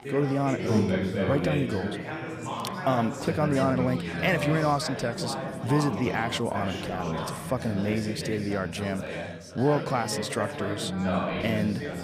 Go to the Onnit link. Write down your goals. Um, click on the Onnit link. And if you're in Austin, Texas, visit the actual Onnit Academy. It's a fucking amazing, state-of-the-art gym, world-class instructors, and